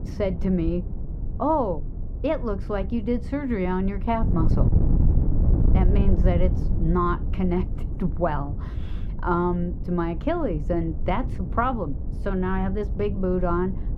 said to me oh it looks like you did surgery on your calf muscle that means that it's not connected well um, to my Achilles and that's a problem so now I have this big boot on